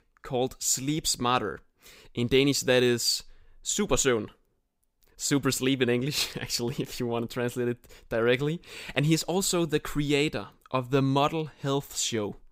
called Sleep Smarter. In Danish that is Supersøvn. Super sleep in English, actually, if you want to translate it directly. And he is also the creator of the Model Health Show,